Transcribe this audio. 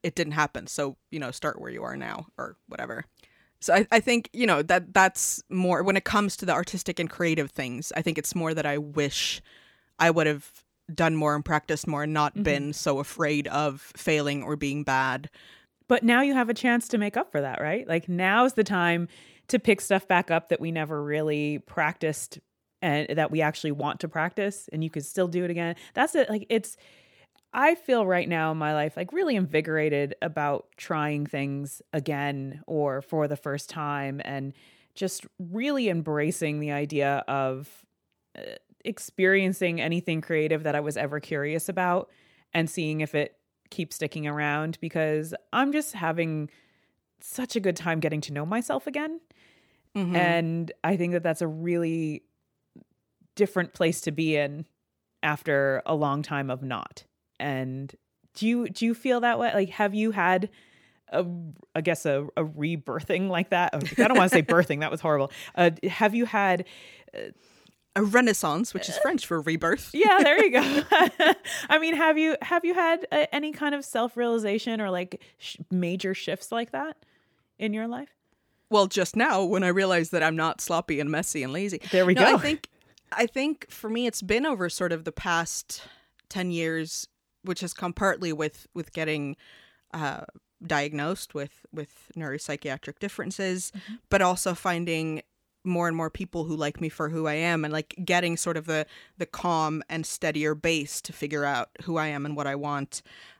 it didn't happen so you know start where you are now or whatever so I, I think, you know, that that's more when it comes to the artistic and creative things. I think it's more that I wish I would have done more and practiced more and not mm-hmm. been so afraid of failing or being bad. But now you have a chance to make up for that, right? Like now's the time to pick stuff back up that we never really practiced and that we actually want to practice and you could still do it again. That's it, like it's I feel right now in my life, like really invigorated about trying things again or for the first time, and just really embracing the idea of uh, experiencing anything creative that I was ever curious about and seeing if it keeps sticking around because I'm just having such a good time getting to know myself again. Mm-hmm. And I think that that's a really different place to be in after a long time of not. And do you do you feel that way? Like, have you had a I guess a, a rebirthing like that? I don't want to say birthing; that was horrible. Uh, have you had uh... a renaissance, which is French for rebirth? Yeah, there you go. I mean, have you have you had a, any kind of self realization or like sh- major shifts like that in your life? Well, just now when I realized that I'm not sloppy and messy and lazy. There we no, go. I think, I think for me it's been over sort of the past ten years which has come partly with, with getting uh, diagnosed with, with neuro-psychiatric differences mm-hmm. but also finding more and more people who like me for who i am and like getting sort of the, the calm and steadier base to figure out who i am and what i want